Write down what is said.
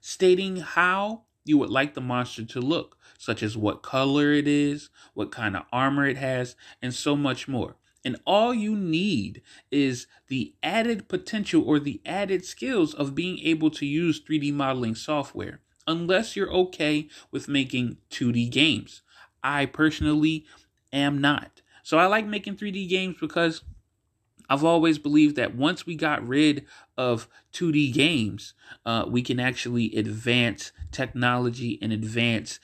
stating how you would like the monster to look, such as what color it is, what kind of armor it has, and so much more. And all you need is the added potential or the added skills of being able to use 3D modeling software, unless you're okay with making 2D games i personally am not so i like making 3d games because i've always believed that once we got rid of 2d games uh, we can actually advance technology and advance